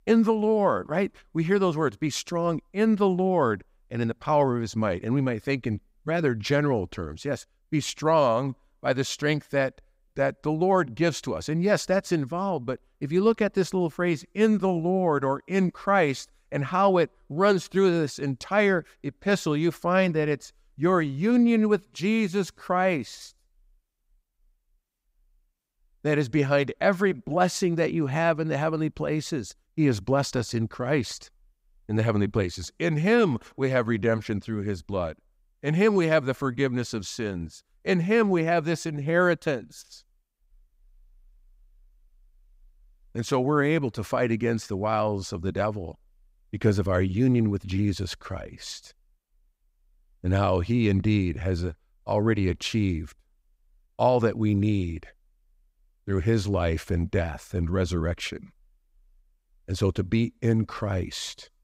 in the lord right we hear those words be strong in the lord and in the power of his might and we might think in rather general terms yes be strong by the strength that that the lord gives to us and yes that's involved but if you look at this little phrase in the lord or in christ and how it runs through this entire epistle you find that it's your union with jesus christ that is behind every blessing that you have in the heavenly places. He has blessed us in Christ in the heavenly places. In Him, we have redemption through His blood. In Him, we have the forgiveness of sins. In Him, we have this inheritance. And so we're able to fight against the wiles of the devil because of our union with Jesus Christ and how He indeed has already achieved all that we need. Through his life and death and resurrection. And so to be in Christ